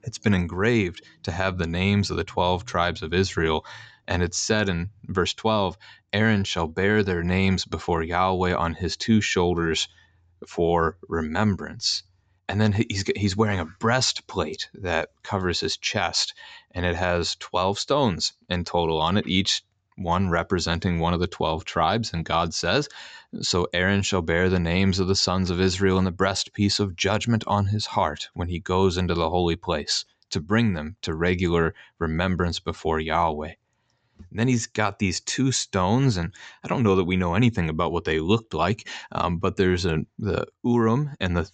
It's been engraved to have the names of the 12 tribes of Israel. And it's said in verse 12 Aaron shall bear their names before Yahweh on his two shoulders for remembrance. And then he's, he's wearing a breastplate that covers his chest, and it has 12 stones in total on it, each one representing one of the 12 tribes. And God says So Aaron shall bear the names of the sons of Israel in the breastpiece of judgment on his heart when he goes into the holy place to bring them to regular remembrance before Yahweh. And then he's got these two stones, and I don't know that we know anything about what they looked like, um, but there's a, the Urim and the